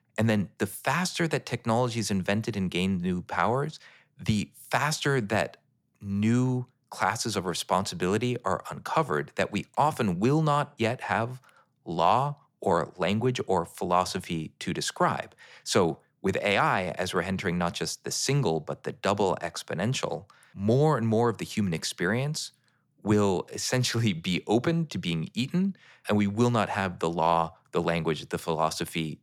And then, the faster that technology is invented and gained new powers, the faster that new classes of responsibility are uncovered, that we often will not yet have law. Or language or philosophy to describe. So, with AI, as we're entering not just the single, but the double exponential, more and more of the human experience will essentially be open to being eaten, and we will not have the law, the language, the philosophy